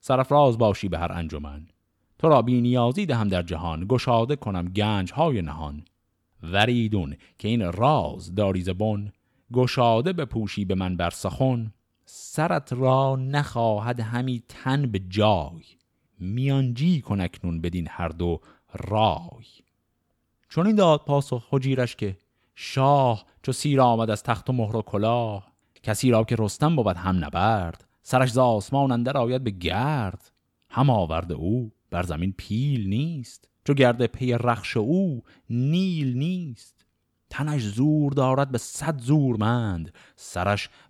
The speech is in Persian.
صرف راز باشی به هر انجمن تو را بی دهم ده در جهان گشاده کنم گنج های نهان وریدون که این راز داری زبون گشاده به پوشی به من بر سخن سرت را نخواهد همی تن به جای میانجی کن اکنون بدین هر دو رای چون این داد پاس و حجیرش که شاه چو سیر آمد از تخت و مهر و کلاه کسی را که رستم بود هم نبرد سرش ز آسمان اندر آید به گرد هم آورده او بر زمین پیل نیست چو گرده پی رخش او نیل نیست تنش زور دارد به صد زور مند سرش